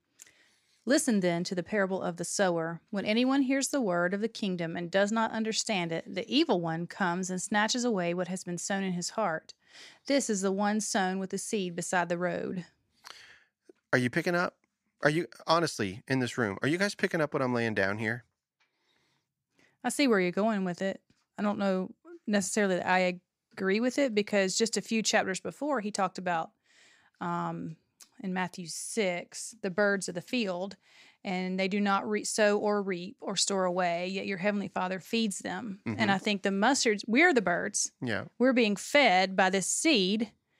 Listen then to the parable of the sower. When anyone hears the word of the kingdom and does not understand it, the evil one comes and snatches away what has been sown in his heart. This is the one sown with the seed beside the road. Are you picking up? Are you honestly in this room? Are you guys picking up what I'm laying down here? I see where you're going with it. I don't know necessarily that I agree with it because just a few chapters before, he talked about um, in Matthew six the birds of the field and they do not sow or reap or store away, yet your heavenly father feeds them. Mm-hmm. And I think the mustards, we're the birds. Yeah. We're being fed by this seed.